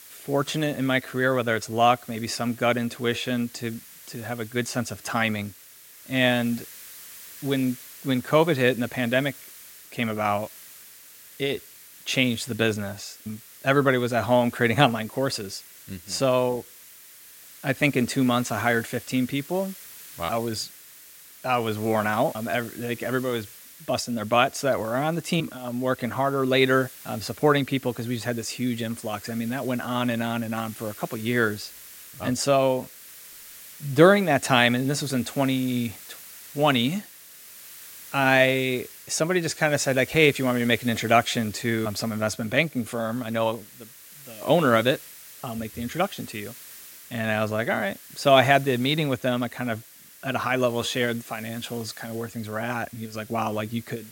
fortunate in my career whether it's luck maybe some gut intuition to to have a good sense of timing. And when, when COVID hit and the pandemic came about, it changed the business. Everybody was at home creating online courses. Mm-hmm. So I think in two months, I hired 15 people. Wow. I was I was worn out. Um, every, like Everybody was busting their butts that were on the team, um, working harder later, um, supporting people because we just had this huge influx. I mean, that went on and on and on for a couple of years. Wow. And so, during that time and this was in 2020 i somebody just kind of said like hey if you want me to make an introduction to some investment banking firm i know the, the owner of it i'll make the introduction to you and i was like all right so i had the meeting with them i kind of at a high level shared financials kind of where things were at and he was like wow like you could